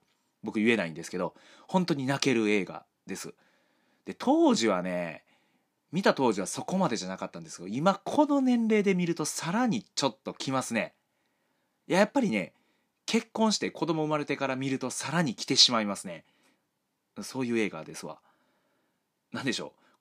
僕言えないんですけど本当に泣ける映画ですで当時はね見た当時はそこまでじゃなかったんですけど今この年齢で見るとさらにちょっときますねや,やっぱりね結婚して子供生まれてから見るとさらに来てしまいますねそういう映画ですわなんでしょう